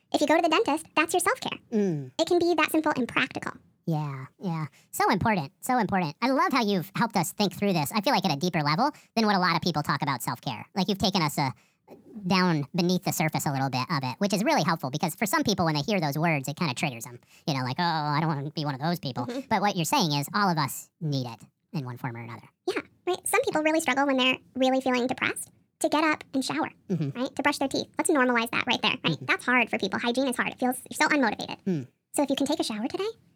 if you go to the dentist, that's your self care. Mm. It can be that simple and practical. Yeah. Yeah. So important. So important. I love how you've helped us think through this. I feel like at a deeper level than what a lot of people talk about self care. Like you've taken us a uh, down beneath the surface a little bit of it, which is really helpful because for some people, when they hear those words, it kind of triggers them, you know, like, oh, I don't want to be one of those people. Mm-hmm. But what you're saying is all of us need it in one form or another. Yeah. Right. Some people yeah. really struggle when they're really feeling depressed to get up and shower, mm-hmm. right? To brush their teeth. Let's normalize that right there. Right. Mm-hmm. That's hard for people. Hygiene is hard. It feels you're so unmotivated. Mm. So if you can take a shower today,